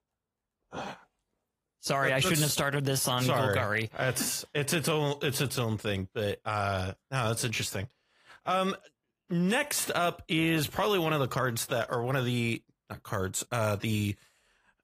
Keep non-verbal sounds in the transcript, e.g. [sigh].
[sighs] sorry, but I shouldn't have started this on sorry. Golgari. It's it's, its, own, it's its own thing, but uh, no, that's interesting. Um, next up is probably one of the cards that are one of the. Not cards. Uh, the.